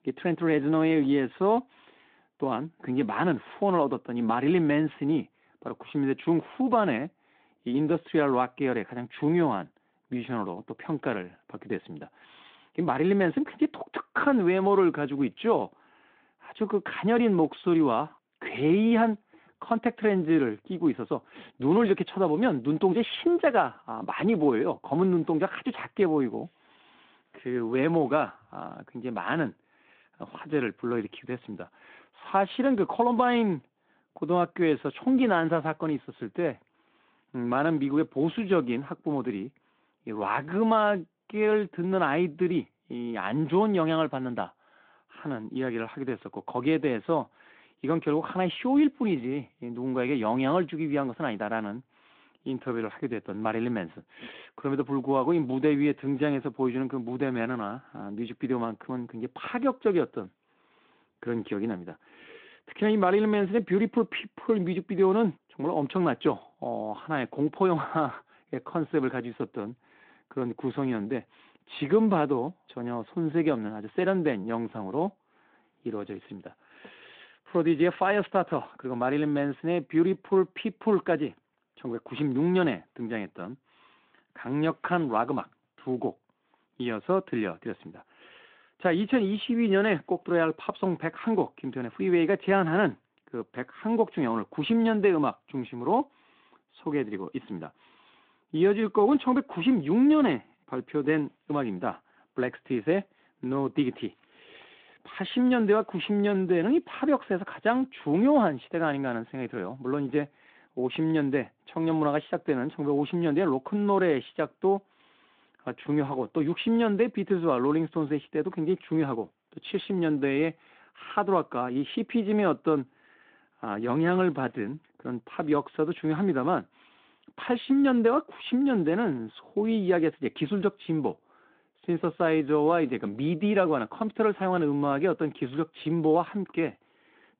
이 트렌트 레즈너에 의해서 또한 굉장히 많은 후원을 얻었던 이 마릴린 맨슨이 바로 90년대 중후반에 이 인더스트리얼 락 계열의 가장 중요한 뮤지션으로또 평가를 받기도 했습니다. 이 마릴린 맨슨 굉장히 독특한 외모를 가지고 있죠. 아주 그 가녀린 목소리와 괴이한 컨택트렌즈를 끼고 있어서 눈을 이렇게 쳐다보면 눈동자에 흰자가 많이 보여요. 검은 눈동자가 아주 작게 보이고 그 외모가 아 굉장히 많은 화제를 불러일으키기도 했습니다. 사실은 그 콜롬바인 고등학교에서 총기 난사 사건이 있었을 때 많은 미국의 보수적인 학부모들이 락음악을 듣는 아이들이 이안 좋은 영향을 받는다 하는 이야기를 하기도 했었고 거기에 대해서 이건 결국 하나의 쇼일 뿐이지 누군가에게 영향을 주기 위한 것은 아니다라는 인터뷰를 하기도 했던 마릴린 맨슨 그럼에도 불구하고 이 무대 위에 등장해서 보여주는 그 무대 매너나 뮤직비디오만큼은 굉장히 파격적이었던 그런 기억이 납니다 특히나 이 마릴린 맨슨의 뷰티풀 피플 뮤직비디오는 정말 엄청났죠 어, 하나의 공포영화의 컨셉을 가지고 있었던 그런 구성이었는데 지금 봐도 전혀 손색이 없는 아주 세련된 영상으로 이루어져 있습니다 프로디지의 파이어 스타터 그리고 마릴린 맨슨의 뷰티풀 피플까지 1996년에 등장했던 강력한 락음악 두곡 이어서 들려드렸습니다. 자, 2022년에 꼭 들어야 할 팝송 101곡 김태현의 프리웨이가 제안하는 그1 0한곡 중에 오늘 90년대 음악 중심으로 소개해드리고 있습니다. 이어질 곡은 1996년에 발표된 음악입니다. 블랙스트스의 No Dignity 80년대와 90년대는 이 팝역사에서 가장 중요한 시대가 아닌가 하는 생각이 들어요. 물론 이제 (50년대) 청년 문화가 시작되는 1 9 5 0년대 로큰 노래의 시작도 중요하고 또 (60년대) 비틀스와 롤링스톤스의 시대도 굉장히 중요하고 또7 0년대의하드락과이 히피즘의 어떤 영향을 받은 그런 팝 역사도 중요합니다만 (80년대와) (90년대는) 소위 이야기해서 이 기술적 진보 센서사이저와 이제 그 미디라고 하는 컴퓨터를 사용하는 음악의 어떤 기술적 진보와 함께